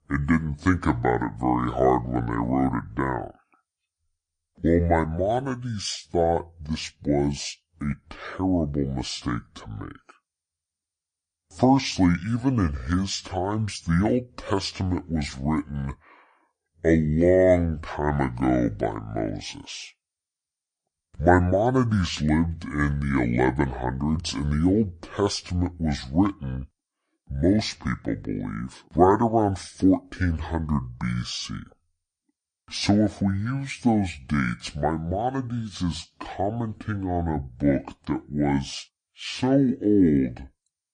and didn't think about it very hard when they wrote it down. Well, Maimonides thought this was a terrible mistake to make. Firstly, even in his times, the Old Testament was written a long time ago by Moses. Maimonides lived in the 1100s, and the Old Testament was written, most people believe, right around 1400 BC. So if we use those dates, Maimonides is commenting on a book that was so old.